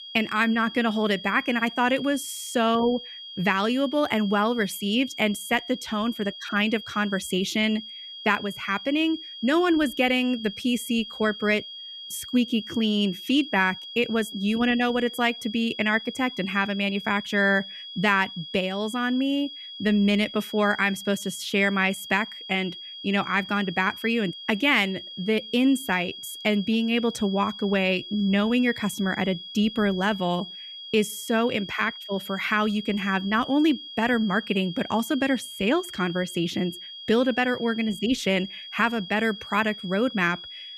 And I'm not going to hold it back. And I thought it was so valuable and well received and set the tone for the kind of conversation that was happening. No one was getting the PC corporate. Squeaky clean feedback. It was, you want to know what it's like to be an architect and have a manufacturer that bails on me the minute before I'm supposed to share my spec. And, you know, I've gone to bat for you. And again, the insights and being able to walk away knowing your customer at a deeper level is so impactful for how you can have not only better marketing, but also better sales conversations, build a better organization, have a better product roadmap